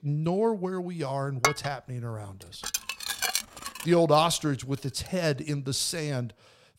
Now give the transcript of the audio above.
where we are and what's happening around us. The old ostrich with its head in the sand,